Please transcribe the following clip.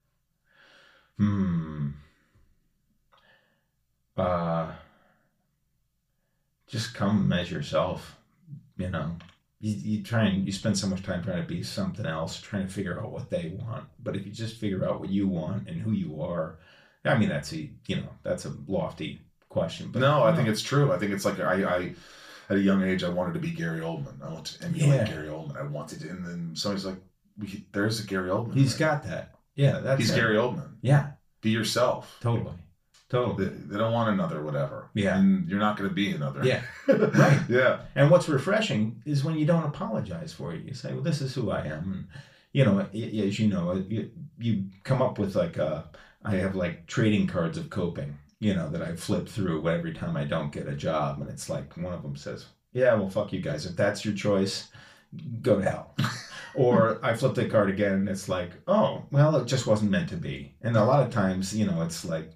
Hmm. Uh just come as yourself, you know. You, you try and you spend so much time trying to be something else trying to figure out what they want but if you just figure out what you want and who you are I mean that's a you know that's a lofty question but no I think know. it's true I think it's like I, I at a young age I wanted to be Gary Oldman I want to emulate yeah. Gary Oldman I wanted to and then somebody's like there's a Gary Oldman he's right got there. that yeah that's he's it. Gary Oldman yeah be yourself totally Totally. They, they don't want another, whatever. Yeah. And you're not going to be another. Yeah. Right. yeah. And what's refreshing is when you don't apologize for it. You say, well, this is who I am. And, you know, as you know, you, you come up with like, a, I have like trading cards of coping, you know, that I flip through every time I don't get a job. And it's like one of them says, yeah, well, fuck you guys. If that's your choice. Go to hell. Or I flip the card again and it's like, oh, well, it just wasn't meant to be. And a lot of times, you know, it's like